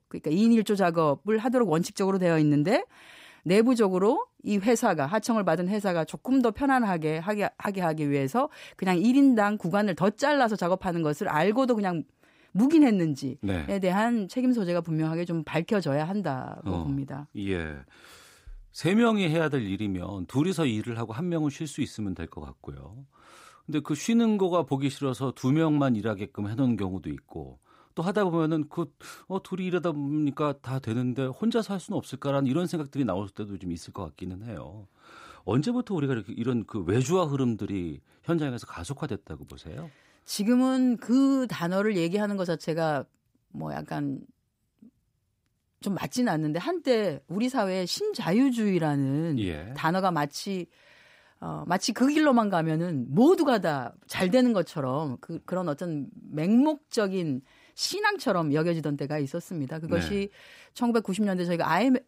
2인 1조 작업을 하도록 원칙적으로 되어 있는데 내부적으로 이 회사가 하청을 받은 회사가 조금 더 편안하게 하게 하기 위해서 그냥 1인당 구간을 더 잘라서 작업하는 것을 알고도 그냥 묵인했는지에 네. 대한 책임 소재가 분명하게 좀 밝혀져야 한다고 어. 봅니다. 예. 세 명이 해야 될 일이면 둘이서 일을 하고 한 명은 쉴수 있으면 될것 같고요. 근데그 쉬는 거가 보기 싫어서 두 명만 일하게끔 해놓은 경우도 있고 또 하다 보면은 그 어, 둘이 일하다 보니까 다 되는데 혼자서 할 수는 없을까라는 이런 생각들이 나올 때도 좀 있을 것 같기는 해요. 언제부터 우리가 이렇게 이런 그 외주화 흐름들이 현장에서 가속화됐다고 보세요? 지금은 그 단어를 얘기하는 것 자체가 뭐 약간 좀 맞지는 않는데 한때 우리 사회에 신자유주의라는 예. 단어가 마치 어~ 마치 그 길로만 가면은 모두가 다 잘되는 것처럼 그~ 그런 어떤 맹목적인 신앙처럼 여겨지던 때가 있었습니다 그것이 네. (1990년대)